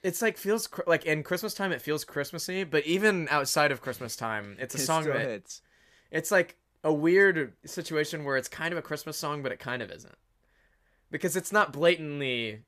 it's like feels like in Christmas time it feels Christmassy, but even outside of Christmas time, it's a it song that it, it's like a weird situation where it's kind of a Christmas song but it kind of isn't. Because it's not blatantly